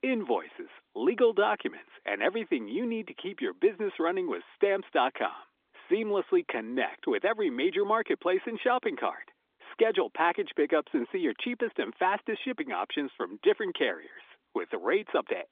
invoices, legal documents, and everything you need to keep your business running with Stamps.com seamlessly connect with every major marketplace and shopping cart. Schedule package pickups and see your cheapest and fastest shipping options from different carriers. With rates up to